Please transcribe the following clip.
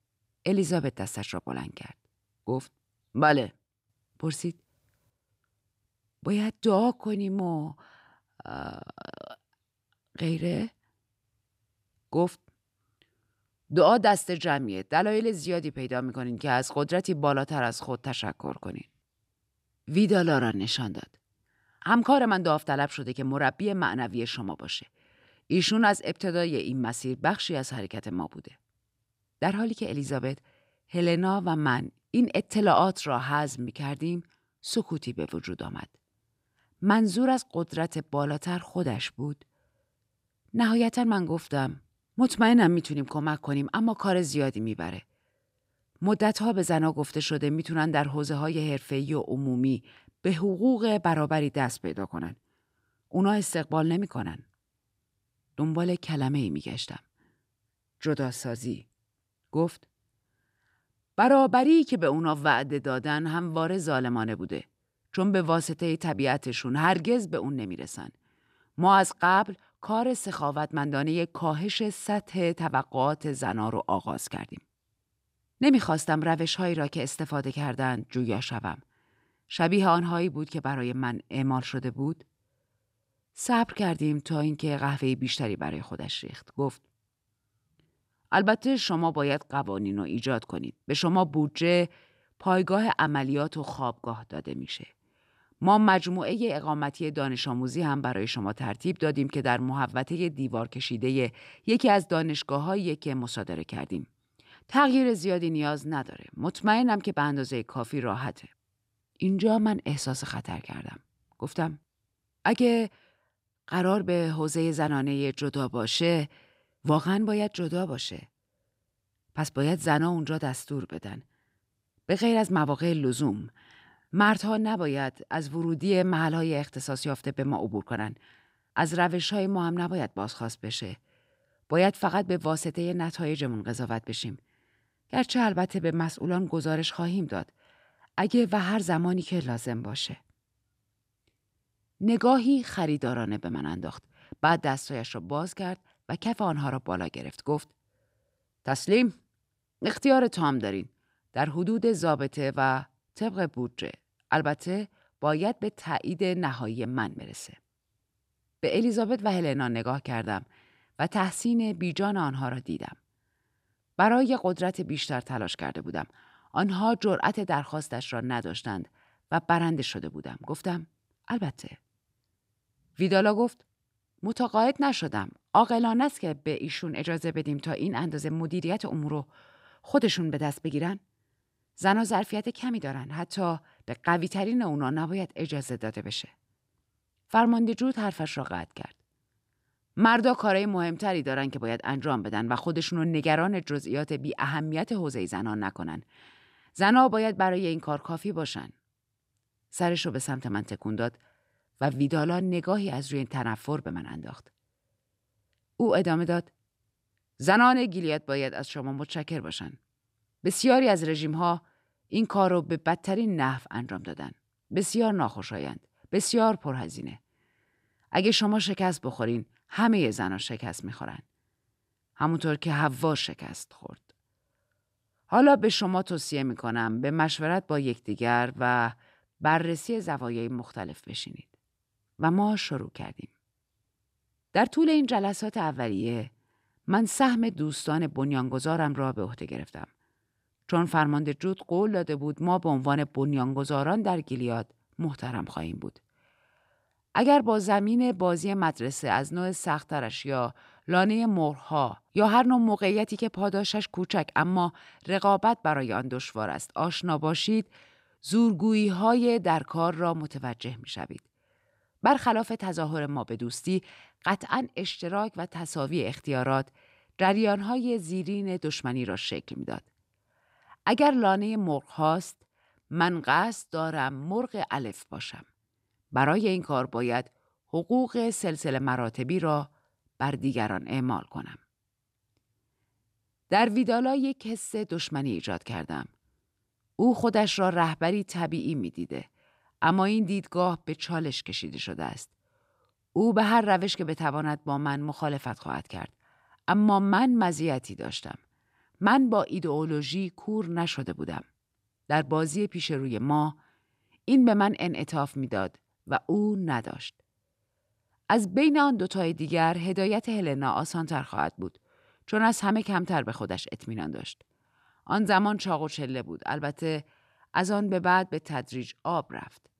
الیزابت دستش را بلند کرد گفت بله پرسید باید دعا کنیم و آ... غیره؟ گفت دعا دست جمعیه دلایل زیادی پیدا میکنین که از قدرتی بالاتر از خود تشکر کنین ویدالا را نشان داد همکار من داوطلب شده که مربی معنوی شما باشه. ایشون از ابتدای این مسیر بخشی از حرکت ما بوده. در حالی که الیزابت، هلنا و من این اطلاعات را حضم می کردیم، سکوتی به وجود آمد. منظور از قدرت بالاتر خودش بود. نهایتا من گفتم، مطمئنم میتونیم کمک کنیم اما کار زیادی میبره. مدت به زنها گفته شده میتونن در حوزه های حرفه‌ای و عمومی به حقوق برابری دست پیدا کنن. اونا استقبال نمی کنن. دنبال کلمه ای می گشتم. جداسازی. گفت برابری که به اونا وعده دادن هم واره ظالمانه بوده. چون به واسطه طبیعتشون هرگز به اون نمی رسن. ما از قبل کار سخاوتمندانه کاهش سطح توقعات زنا رو آغاز کردیم. نمیخواستم روشهایی را که استفاده کردند جویا شوم. شبیه آنهایی بود که برای من اعمال شده بود صبر کردیم تا اینکه قهوه بیشتری برای خودش ریخت گفت البته شما باید قوانین رو ایجاد کنید به شما بودجه پایگاه عملیات و خوابگاه داده میشه ما مجموعه اقامتی دانش آموزی هم برای شما ترتیب دادیم که در محوطه دیوار کشیده یکی از دانشگاه که مصادره کردیم تغییر زیادی نیاز نداره مطمئنم که به اندازه کافی راحته اینجا من احساس خطر کردم. گفتم اگه قرار به حوزه زنانه جدا باشه واقعا باید جدا باشه. پس باید زنا اونجا دستور بدن. به غیر از مواقع لزوم مردها نباید از ورودی محل های اختصاصی یافته به ما عبور کنن. از روش های ما هم نباید بازخواست بشه. باید فقط به واسطه نتایجمون قضاوت بشیم. گرچه البته به مسئولان گزارش خواهیم داد. اگه و هر زمانی که لازم باشه. نگاهی خریدارانه به من انداخت. بعد دستایش را باز کرد و کف آنها را بالا گرفت. گفت تسلیم اختیار تام دارین در حدود زابطه و طبق بودجه البته باید به تایید نهایی من مرسه به الیزابت و هلنا نگاه کردم و تحسین بیجان آنها را دیدم. برای قدرت بیشتر تلاش کرده بودم. آنها جرأت درخواستش را نداشتند و برنده شده بودم گفتم البته ویدالا گفت متقاعد نشدم عاقلانه است که به ایشون اجازه بدیم تا این اندازه مدیریت امور خودشون به دست بگیرن زن و ظرفیت کمی دارن حتی به قوی ترین اونا نباید اجازه داده بشه فرمانده جود حرفش را قطع کرد مردا کارهای مهمتری دارن که باید انجام بدن و خودشون را نگران جزئیات بی اهمیت حوزه زنان نکنن زنها باید برای این کار کافی باشن. سرش به سمت من تکون داد و ویدالا نگاهی از روی این تنفر به من انداخت. او ادامه داد زنان گیلیت باید از شما متشکر باشن. بسیاری از رژیم این کار را به بدترین نحو انجام دادن. بسیار ناخوشایند. بسیار پرهزینه. اگه شما شکست بخورین، همه زنان شکست میخورن. همونطور که هوا شکست خورد. حالا به شما توصیه میکنم به مشورت با یکدیگر و بررسی زوایای مختلف بشینید و ما شروع کردیم. در طول این جلسات اولیه من سهم دوستان بنیانگذارم را به عهده گرفتم. چون فرمانده جود قول داده بود ما به عنوان بنیانگذاران در گیلیاد محترم خواهیم بود. اگر با زمین بازی مدرسه از نوع سخترش یا لانه مرها یا هر نوع موقعیتی که پاداشش کوچک اما رقابت برای آن دشوار است آشنا باشید زورگویی های در کار را متوجه می شوید برخلاف تظاهر ما به دوستی قطعا اشتراک و تساوی اختیارات جریان های زیرین دشمنی را شکل می داد اگر لانه مرغ هاست من قصد دارم مرغ الف باشم برای این کار باید حقوق سلسله مراتبی را بر دیگران اعمال کنم. در ویدالا یک حس دشمنی ایجاد کردم. او خودش را رهبری طبیعی می دیده. اما این دیدگاه به چالش کشیده شده است. او به هر روش که بتواند با من مخالفت خواهد کرد. اما من مزیتی داشتم. من با ایدئولوژی کور نشده بودم. در بازی پیش روی ما، این به من انعطاف می داد و او نداشت. از بین آن دو تای دیگر هدایت هلنا آسانتر خواهد بود چون از همه کمتر به خودش اطمینان داشت آن زمان چاق و چله بود البته از آن به بعد به تدریج آب رفت